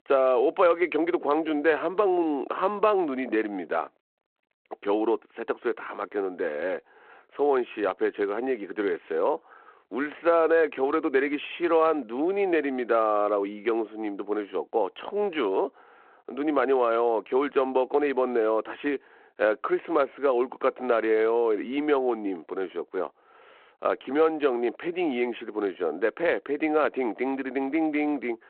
자, 오빠, 여기 경기도 광주인데, 한방, 한방 눈이 내립니다. 겨울옷 세탁소에 다 맡겼는데, 서원씨, 앞에 제가 한 얘기 그대로 했어요. 울산에 겨울에도 내리기 싫어한 눈이 내립니다. 라고 이경수 님도 보내주셨고, 청주, 눈이 많이 와요. 겨울 점버 꺼내 입었네요. 다시 크리스마스가 올것 같은 날이에요. 이명호 님 보내주셨고요. 아, 김현정님, 패딩 이행시를 보내주셨는데, 패, 패딩아, 딩, 딩드리딩딩딩딩,